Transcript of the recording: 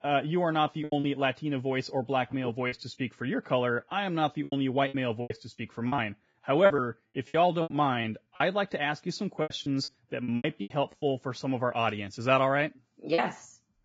uh, you are not the only Latina voice or black male voice to speak for your color, I am not the only white male voice to speak for mine. However, if y'all don't mind, I'd like to ask you some questions that might be helpful for some of our audience. Is that all right? Yes.